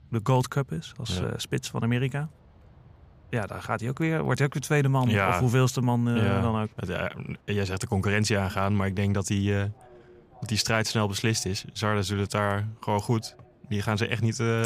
de gold Cup is. Als ja. uh, spits van Amerika. Ja, daar gaat hij ook weer. Wordt hij ook weer tweede man? Ja. Of hoeveelste man uh, ja. dan ook? Jij zegt de concurrentie aangaan, maar ik denk dat hij... Uh... Die strijd snel beslist is, Zarden zullen het daar gewoon goed. Die gaan ze echt niet